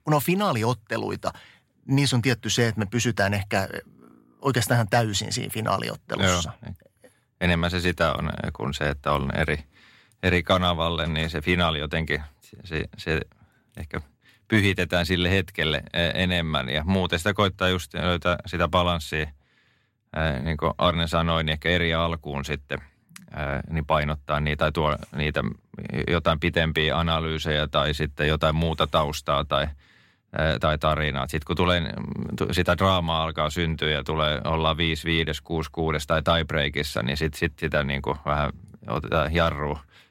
kun on finaaliotteluita, niin se on tietty se, että me pysytään ehkä oikeastaan täysin siinä finaaliottelussa. Joo, niin. Enemmän se sitä on kuin se, että on eri, eri kanavalle, niin se finaali jotenkin, se, se, se, ehkä pyhitetään sille hetkelle enemmän ja muuten sitä koittaa just löytää sitä balanssia, niin kuin Arne sanoi, niin ehkä eri alkuun sitten niin painottaa niitä, tai tuo niitä jotain pitempiä analyysejä tai sitten jotain muuta taustaa tai, tai tarinaa. Sitten kun tulee, sitä draamaa alkaa syntyä ja tulee olla 5, 5, 6, 6 tai tiebreakissa, niin sitten sit sitä niin kuin vähän otetaan mm.